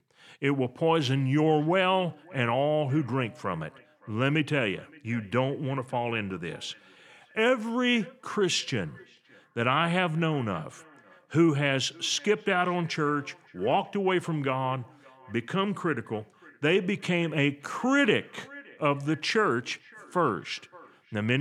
It will poison your well and all who drink from it. Let me tell you, you don't want to fall into this. Every Christian that I have known of who has skipped out on church, walked away from God, become critical, they became a critic of the church first. Now,